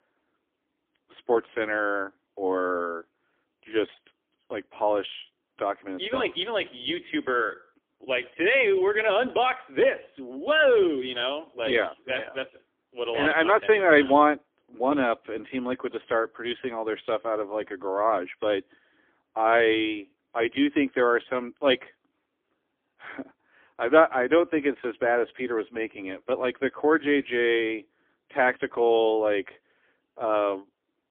sports center or just like polished documents. Even stuff. like even like YouTuber like today we're gonna unbox this. Whoa, you know? Like yeah, that, yeah. that's what a lot And of I'm not saying that now. I want one up and Team Liquid to start producing all their stuff out of like a garage, but I I do think there are some like I'm not, I don't think it's as bad as Peter was making it, but like the Core JJ tactical, like,